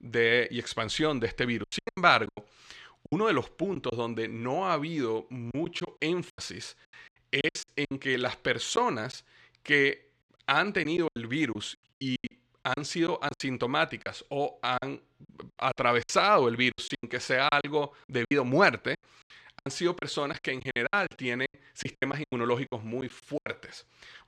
de, y expansión de este virus. Sin embargo, uno de los puntos donde no ha habido mucho énfasis es en que las personas que han tenido el virus y han sido asintomáticas o han atravesado el virus sin que sea algo debido a muerte, han sido personas que en general tienen sistemas inmunológicos muy fuertes